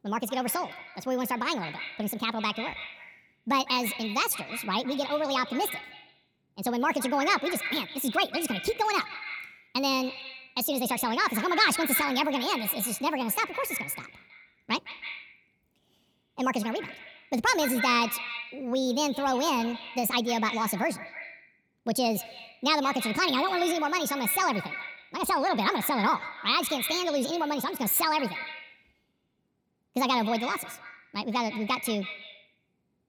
when markets get oversold that's where we want to start buying a little bit putting some capital back to work. But as investors right we get overly optimistic and so when markets are going up, we just man this is great they're just going to keep going up and then as soon as they start selling off it's like oh my gosh when's the selling ever going to end it's, it's just never going to stop of course it's going to stop right and markets are going to rebound but the problem is is that we then throw in this idea about loss aversion which is now the markets are declining i don't want to lose any more money so i'm going to sell everything i'm not going to sell a little bit i'm going to sell it all right i just can't stand to lose any more money so i'm just going to sell everything because i've got to avoid the losses right we've got to we've got to